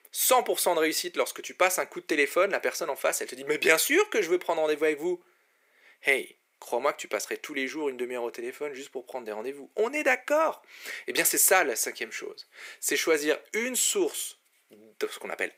100% de réussite lorsque tu passes un coup de téléphone, la personne en face, elle te dit « Mais bien sûr que je veux prendre rendez-vous avec vous !» Hey, crois-moi que tu passerais tous les jours une demi-heure au téléphone juste pour prendre des rendez-vous. On est d'accord Eh bien, c'est ça la cinquième chose. C'est choisir une source de ce qu'on appelle